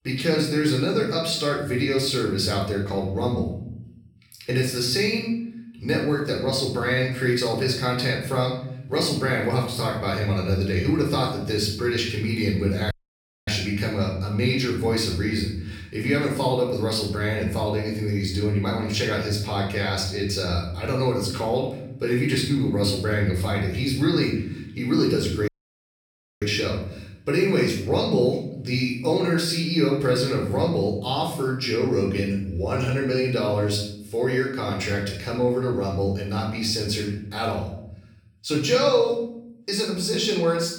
because there's another upstart video service out there called Rumble. And it's the same network that Russell Brand creates all of his content from. Russell Brand, we'll have to talk about him on another day. Who would have thought that this British comedian would actually become a, a major voice of reason? If you haven't followed up with Russell Brand and followed anything that he's doing, you might want to check out his podcast. It's uh, I don't know what it's called, but if you just Google Russell Brand, you'll find it. He's really he really does a great show. But anyways, Rumble, the owner, CEO, president of Rumble, offered Joe Rogan one hundred million dollars, four year contract to come over to Rumble and not be censored at all. So Joe is in a position where it's